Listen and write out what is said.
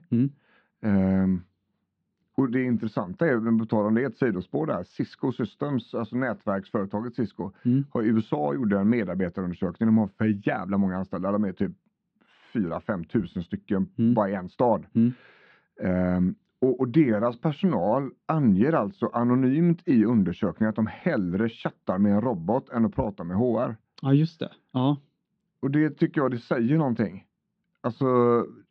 Mm. Um, och Det intressanta är att om det är ett sidospår. Där. Cisco Systems, alltså nätverksföretaget Cisco mm. har i USA gjort en medarbetarundersökning. De har för jävla många anställda. De är typ 4 5 000 stycken mm. bara i en stad. Mm. Um, och, och deras personal anger alltså anonymt i undersökningen att de hellre chattar med en robot än att prata med HR. Ja just det. Ja. Och det tycker jag det säger någonting. Alltså